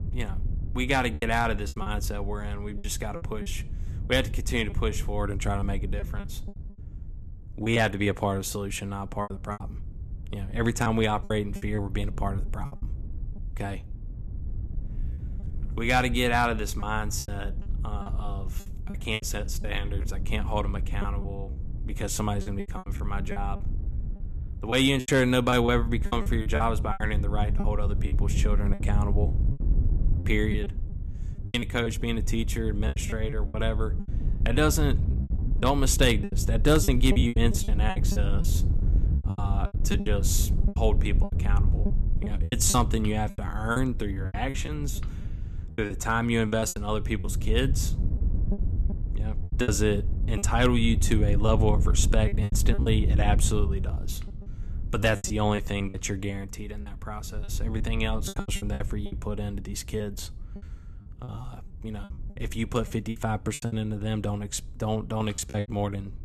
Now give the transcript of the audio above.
you know, we got to get out of this mindset we're in. We've just got to push. We have to continue to push forward and try to make a difference. We have to be a part of the solution, not a part of the problem. You know, every time we operate in fear, we're being a part of the problem. Okay. We got to get out of this mindset uh, of I can't set standards, I can't hold them accountable because somebody's going to be coming for my job. The way you ensure nobody will ever be coming for your job is by earning the right to hold other people's children accountable. Period. Being a coach, being a teacher, administrator, whatever. That doesn't. Don't mistake this. That doesn't give you instant access uh, to just hold people accountable. You know, it's something you have to earn through your actions. Through the time you invest in other people's kids, yeah, you know, does it entitle you to a level of respect instantly? It absolutely does, but that's the only thing that you're guaranteed in that process. Everything else comes from the effort you put into these kids. Uh, you know, if you put fifty five percent into them, don't ex- don't don't expect more than